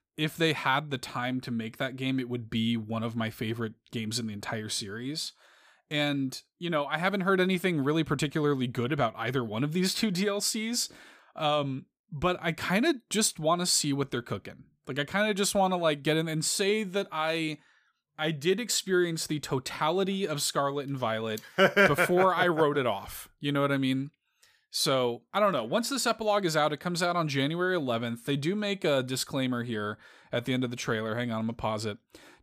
if they had the time to make that game, it would be one of my favorite games in the entire series. And, you know, I haven't heard anything really particularly good about either one of these two DLCs. Um, but I kind of just want to see what they're cooking like i kind of just want to like get in and say that i i did experience the totality of scarlet and violet before i wrote it off you know what i mean so i don't know once this epilogue is out it comes out on january 11th they do make a disclaimer here at the end of the trailer hang on i'm gonna pause it